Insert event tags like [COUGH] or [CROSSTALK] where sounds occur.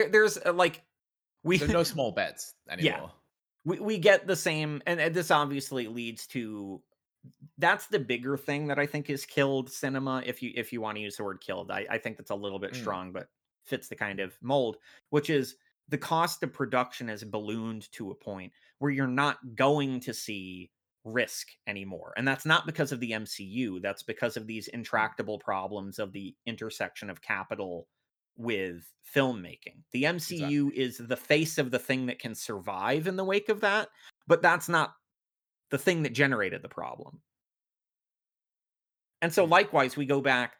there's uh, like we there's no [LAUGHS] small bets anymore. Yeah. We we get the same and, and this obviously leads to that's the bigger thing that I think is killed cinema if you if you want to use the word killed. I, I think that's a little bit mm. strong but fits the kind of mold, which is the cost of production has ballooned to a point where you're not going to see risk anymore. And that's not because of the MCU. that's because of these intractable problems of the intersection of capital with filmmaking. the MCU exactly. is the face of the thing that can survive in the wake of that, but that's not the thing that generated the problem. And so, likewise, we go back